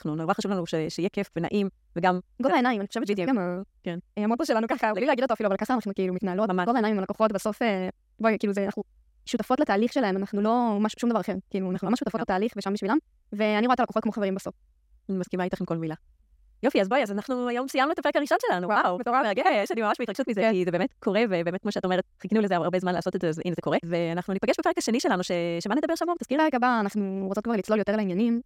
נורא חשוב לנו ש, שיהיה כיף ונעים, וגם... גובה ש... העיניים, אני חושבת שזה גם ה... כן. המוטו שלנו ככה, בלי לק... להגיד אותו אפילו, אבל ככה אנחנו כאילו מתנהלות, ממש. גובה העיניים עם הלקוחות, בסוף, בואי, כאילו, זה, אנחנו... שותפות לתהליך שלהם, אנחנו לא משהו, שום דבר אחר, כאילו, נכון, אנחנו ממש שותפות נכון. לתהליך ושם בשבילם, ואני רואה את הלקוחות כמו חברים בסוף. אני מסכימה איתך עם כל מילה. יופי, אז בואי, אז אנחנו היום סיימנו את הפרק הראשון שלנו, וואו, וואו מטורף, מרגש, אני ממש בהתרגשות מזה, כן. כי זה באמת קורה, ובאמת, כמו שאת אומרת, חיכנו לזה הרבה זמן לעשות את זה, אז הנה זה קורה. ואנחנו ניפגש בפרק השני שלנו, ש... שמה נדבר שם, או? תזכירי? בפרק הבא אנחנו רוצות כבר לצלול יותר לעניינים.